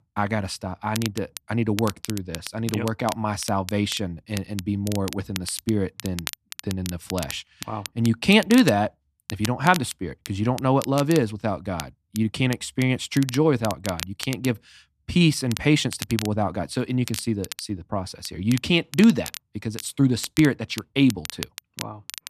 I gotta stop. I need to, I need to work through this. I need yep. to work out my salvation and, and be more within the spirit than than in the flesh. Wow. And you can't do that if you don't have the spirit, because you don't know what love is without God. You can't experience true joy without God. You can't give peace and patience to people without God. So and you can see the see the process here. You can't do that because it's through the spirit that you're able to. Wow.